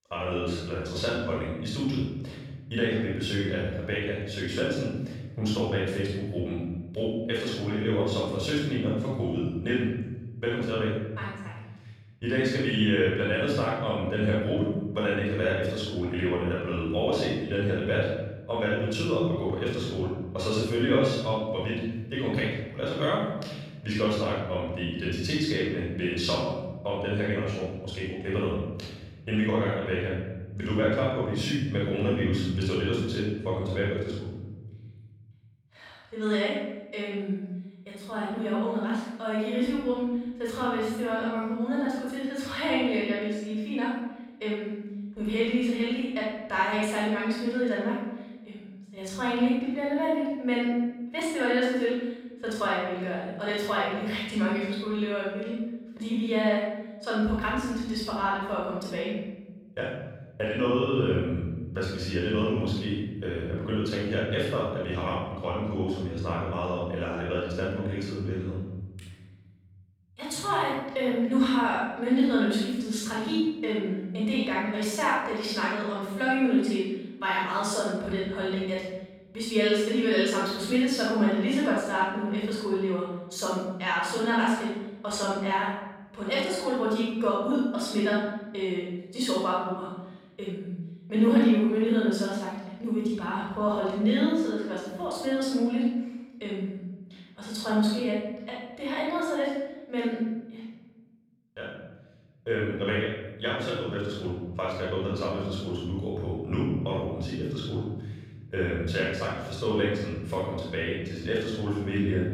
anderledes eller interessant holdning i studiet. I dag har vi besøg af Rebecca Søge Svensen. Hun står bag Facebook-gruppen Bro Efterskoleelever, som får for covid-19. Velkommen til, Rebecca. Mange tak. I dag skal vi blandt andet snakke om den her gruppe, hvordan det kan være, at efterskoleeleverne er blevet overset i den her debat, om hvad det betyder at gå på efterskole, og så selvfølgelig også om hvorvidt det konkret kunne lade sig gøre. Vi skal også snakke om det identitetsskabende ved en sommer, og om den her generation måske går glip af noget. Inden vi går i gang, Rebecca, vil du være klar på at blive syg med coronavirus, hvis det var det, der skulle til for at komme tilbage på efterskolen? Det ved jeg ikke. Øhm, jeg tror, at nu er jeg jo ung og rask, og ikke i risikogruppen. Så jeg tror, hvis det var en omgang corona, der skulle til, så tror jeg egentlig, at jeg ville sige fint nok. Øhm, nu er vi heldigvis så heldige, at der er ikke er særlig mange smittet i Danmark. Så jeg tror egentlig ikke det bliver nødvendigt, men hvis det var det der skulle til, så tror jeg jeg ville gøre det. Og det tror jeg egentlig rigtig mange for vil, fordi vi er sådan på grænsen til desperate for at komme tilbage. Ja, er det noget, øhm, hvad skal vi sige, er det noget du måske øh, er begyndt at tænke her efter, at vi har ramt den grønne kurve, som vi har snakket meget om, eller har det været dit standpunkt hele tiden i virkeligheden? Jeg tror at øhm, nu har myndighederne jo skiftet strategi. Øhm, en del gange, og især da de snakkede om flokimmunitet, var jeg meget sådan på den holdning, at hvis vi all- alligevel alle sammen skulle smittes, så kunne man da lige så godt starte med nogle efterskoleelever, som er sunde og raske, og som er på en efterskole, hvor de går ud og smitter øh, de sårbare grupper. Øhm, men nu har de jo myndighederne så sagt, at nu vil de bare prøve at holde det nede, så der skal være så få smittet som muligt. Øhm, og så tror jeg måske, at, at det har ændret sig lidt, men ja. Ja. Øhm, Rebecca? Jeg har jo selv gået på efterskole. Faktisk har jeg gået på den samme efterskole, som du går på nu, og lov musik efterskole. så jeg kan sagtens forstå længselen for at komme tilbage til sin efterskolefamilie,